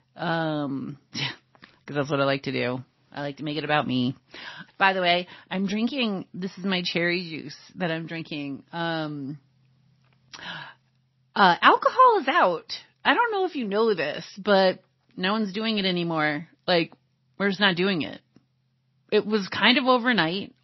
because that's what I like to do. I like to make it about me. By the way, I'm drinking this is my cherry juice that I'm drinking. Um uh alcohol is out. I don't know if you know this, but no one's doing it anymore. Like, we're just not doing it. It was kind of overnight